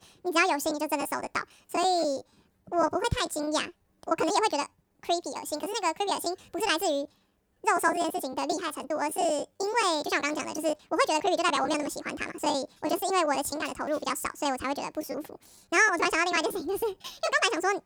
，你只要有心，你就真的搜得到。所以我不会太惊讶，我可能也会觉得 creepy 厌心，可是那个 creepy 厌心不是来自于肉搜这件事情的厉害程度，而是。因为就像我刚刚讲的，就是我会觉得 creepy，就代表我没有那么喜欢他嘛，所以我觉得是因为我的情感的投入比较少，所以我才会觉得不舒服。然后我突然想到另外一件事情，就是因为我刚本来想说你